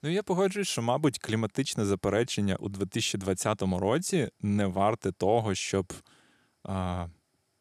Ну, я погоджуюсь, що, мабуть, кліматичне заперечення у 2020 році не варте того, щоб а...